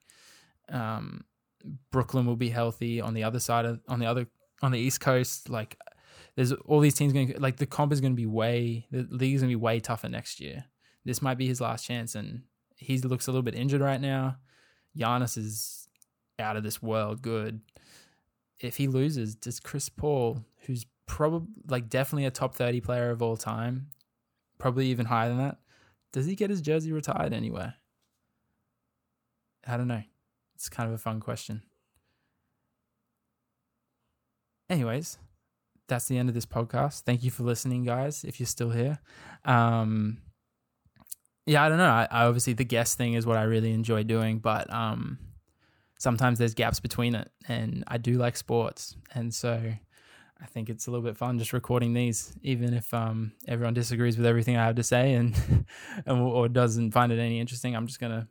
um, Brooklyn will be healthy on the other side of, on the other, on the East Coast. Like, there's all these teams going to, like, the comp is going to be way, the league is going to be way tougher next year. This might be his last chance. And he looks a little bit injured right now. Giannis is out of this world good. If he loses, does Chris Paul, who's probably, like, definitely a top 30 player of all time, probably even higher than that, does he get his jersey retired anywhere? I don't know. It's kind of a fun question. Anyways, that's the end of this podcast. Thank you for listening, guys. If you're still here, um, yeah, I don't know. I, I obviously the guest thing is what I really enjoy doing, but um, sometimes there's gaps between it, and I do like sports, and so I think it's a little bit fun just recording these, even if um, everyone disagrees with everything I have to say and, and or doesn't find it any interesting. I'm just gonna